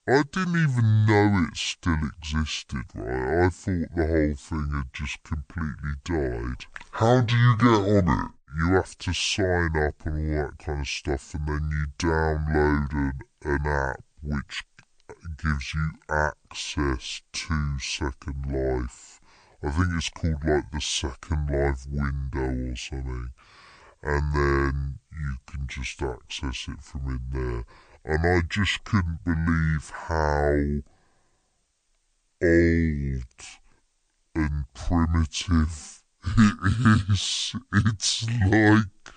I didn't even know it still existed, right? I thought the whole thing had just completely died. How do you get on it? You have to sign up and all that kind of stuff, and then you download an, an app which gives you access to Second Life. I think it's called like the Second Life window or something, and then you can just access it from in there. And I just couldn't believe how old and primitive it is. It's like